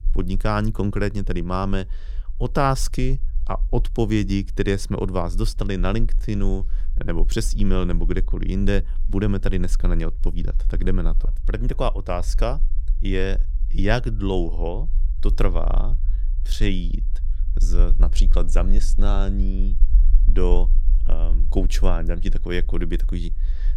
podnikání. Konkrétně tady máme otázky a odpovědi, které jsme od vás dostali na LinkedInu nebo přes e-mail nebo kdekoliv jinde. Budeme tady dneska na ně odpovídat. Tak jdeme na to. První taková otázka je, jak dlouho to trvá? přejít z například zaměstnání do um, koučování. Dám ti takový, jako kdyby takový,